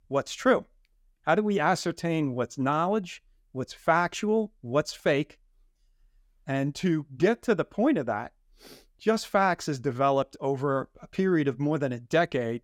what's true? How do we ascertain what's knowledge, what's factual, what's fake? And to get to the point of that, just facts has developed over a period of more than a decade